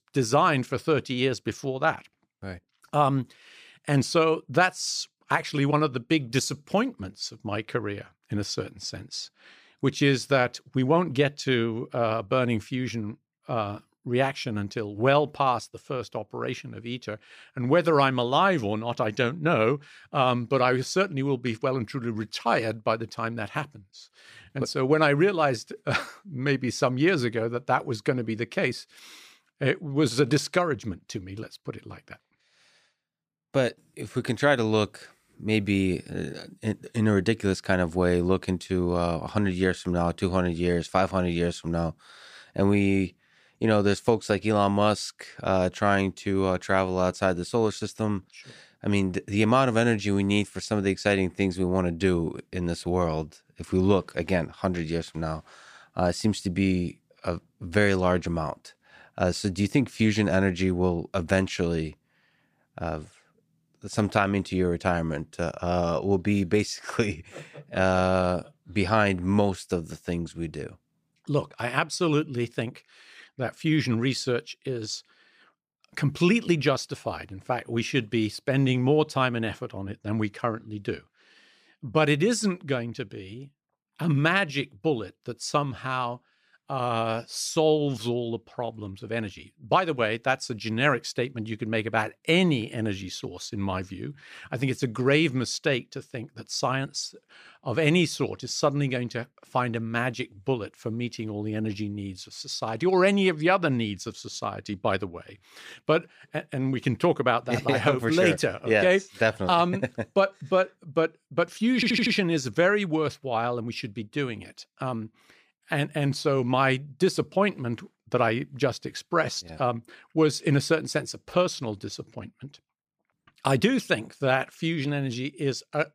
designed for 30 years before that right um and so that's actually one of the big disappointments of my career in a certain sense which is that we won't get to uh, burning fusion uh reaction until well past the first operation of iter and whether i'm alive or not i don't know um, but i certainly will be well and truly retired by the time that happens and but, so when i realised uh, maybe some years ago that that was going to be the case it was a discouragement to me let's put it like that but if we can try to look maybe in, in a ridiculous kind of way look into uh, 100 years from now 200 years 500 years from now and we you know, there's folks like Elon Musk uh, trying to uh, travel outside the solar system. Sure. I mean, th- the amount of energy we need for some of the exciting things we want to do in this world, if we look again 100 years from now, uh, seems to be a very large amount. Uh, so, do you think fusion energy will eventually, sometime into your retirement, uh, uh, will be basically uh, behind most of the things we do? Look, I absolutely think. That fusion research is completely justified. In fact, we should be spending more time and effort on it than we currently do. But it isn't going to be a magic bullet that somehow. Uh, solves all the problems of energy. By the way, that's a generic statement you can make about any energy source. In my view, I think it's a grave mistake to think that science of any sort is suddenly going to find a magic bullet for meeting all the energy needs of society, or any of the other needs of society. By the way, but and we can talk about that, yeah, I hope, later. Sure. Okay, yes, definitely. um, but but but but fusion is very worthwhile, and we should be doing it. Um, and and so my disappointment that I just expressed yeah. um, was in a certain sense a personal disappointment. I do think that fusion energy is a,